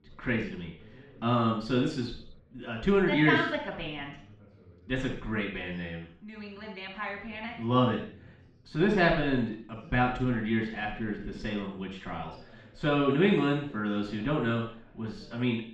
crazy to me. Um. So this is uh, two hundred years. That sounds like a band. That's a great band name. New England Vampire Panic. Love it. So this happened about two hundred years after the Salem Witch Trials. So New England, for those who don't know. Was I mean?